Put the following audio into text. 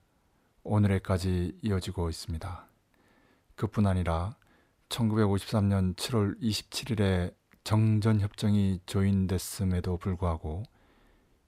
오늘에까지 이어지고 있습니다. 그뿐 아니라 1953년 7월 27일에 정전 협정이 조인됐음에도 불구하고